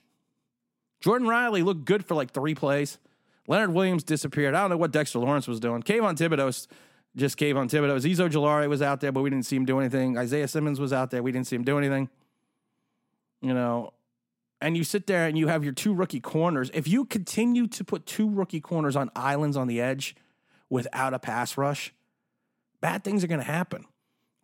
Jordan Riley looked good for like three plays. Leonard Williams disappeared. I don't know what Dexter Lawrence was doing. Cave on Thibodeau just cave on Thibodeau. Zizo Jolari was out there, but we didn't see him do anything. Isaiah Simmons was out there. We didn't see him do anything. You know, and you sit there and you have your two rookie corners. If you continue to put two rookie corners on islands on the edge without a pass rush, bad things are gonna happen.